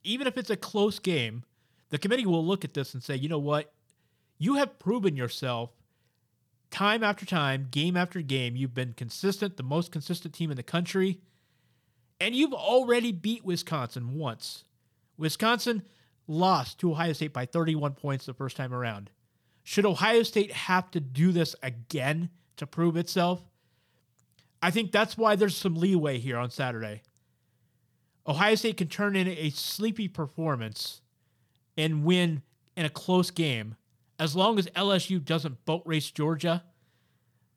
even if it's a close game, the committee will look at this and say, "You know what? You have proven yourself time after time, game after game, you've been consistent, the most consistent team in the country, and you've already beat Wisconsin once." Wisconsin Lost to Ohio State by 31 points the first time around. Should Ohio State have to do this again to prove itself? I think that's why there's some leeway here on Saturday. Ohio State can turn in a sleepy performance and win in a close game. As long as LSU doesn't boat race Georgia,